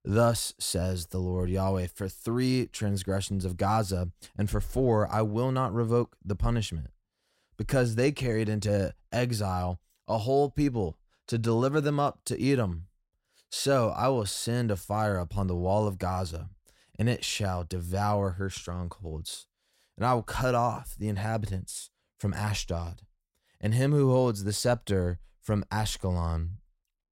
Thus says the Lord Yahweh for three transgressions of Gaza and for four, I will not revoke the punishment, because they carried into exile a whole people to deliver them up to Edom. So I will send a fire upon the wall of Gaza and it shall devour her strongholds and I will cut off the inhabitants from Ashdod and him who holds the scepter from Ashkelon